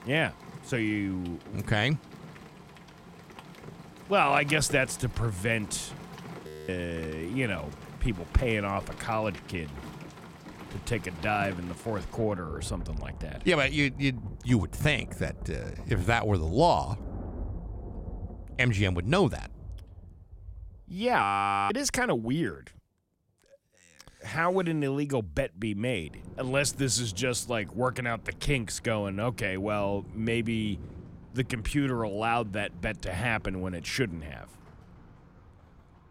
Yeah. So you okay? Well, I guess that's to prevent, uh, you know, people paying off a college kid to take a dive in the fourth quarter or something like that. Yeah, but you you you would think that uh, if that were the law, MGM would know that. Yeah, it is kind of weird. How would an illegal bet be made? Unless this is just like working out the kinks, going okay, well, maybe the computer allowed that bet to happen when it shouldn't have,